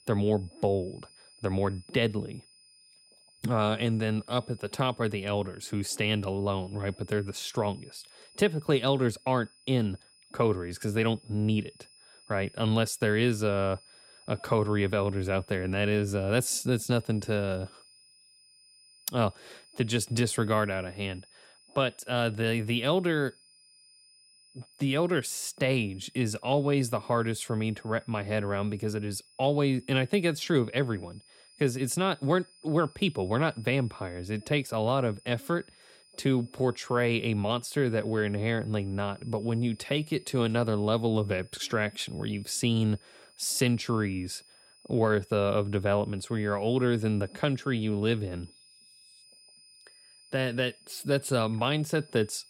They're more bold. They're more deadly. Uh, and then up at the top are the elders who stand alone, right? But they're the strongest. Typically, elders aren't in coteries because they don't need it, right? Unless there is a, a coterie of elders out there, and that is uh, that's that's nothing to. Well, oh, to just disregard out of hand. But uh the, the elder the elder stage is always the hardest for me to wrap my head around because it is always and I think that's true of everyone, because it's not we're we're people, we're not vampires. It takes a lot of effort to portray a monster that we're inherently not. But when you take it to another level of abstraction where you've seen centuries worth uh, of developments, where you're older than the country you live in. That, that's that's a mindset that's